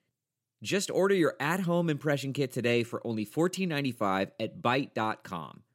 Just order your at home impression kit today for only $14.95 at bite.com.